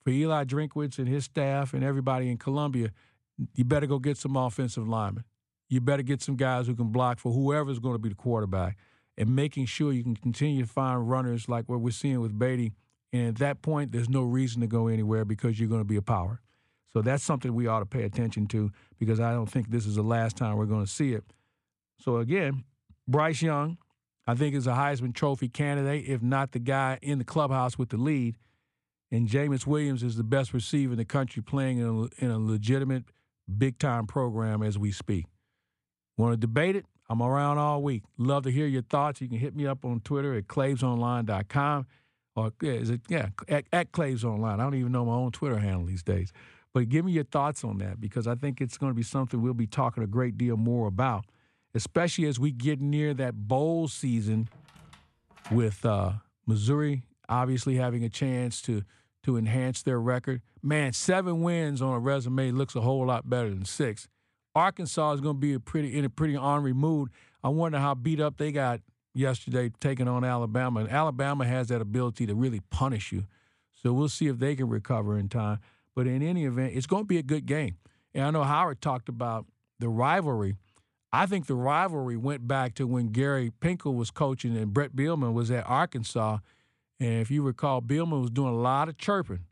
for Eli Drinkwitz and his staff and everybody in Columbia, you better go get some offensive linemen. You better get some guys who can block for whoever's going to be the quarterback. And making sure you can continue to find runners like what we're seeing with Beatty. And at that point, there's no reason to go anywhere because you're going to be a power. So that's something we ought to pay attention to because I don't think this is the last time we're going to see it. So again, Bryce Young, I think, is a Heisman Trophy candidate, if not the guy in the clubhouse with the lead. And Jameis Williams is the best receiver in the country playing in a, in a legitimate big time program as we speak. Want to debate it? I'm around all week. Love to hear your thoughts. You can hit me up on Twitter at clavesonline.com, or is it yeah at, at clavesonline? I don't even know my own Twitter handle these days. But give me your thoughts on that because I think it's going to be something we'll be talking a great deal more about, especially as we get near that bowl season, with uh, Missouri obviously having a chance to to enhance their record. Man, seven wins on a resume looks a whole lot better than six. Arkansas is going to be a pretty, in a pretty ornery mood. I wonder how beat up they got yesterday taking on Alabama. And Alabama has that ability to really punish you. So we'll see if they can recover in time. But in any event, it's going to be a good game. And I know Howard talked about the rivalry. I think the rivalry went back to when Gary Pinkle was coaching and Brett Bielman was at Arkansas. And if you recall, Bielman was doing a lot of chirping